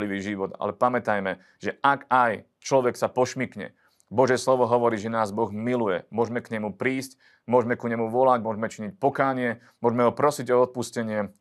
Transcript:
život. Ale pamätajme, že ak aj človek sa pošmikne, Bože slovo hovorí, že nás Boh miluje. Môžeme k nemu prísť, môžeme ku nemu volať, môžeme činiť pokánie, môžeme ho prosiť o odpustenie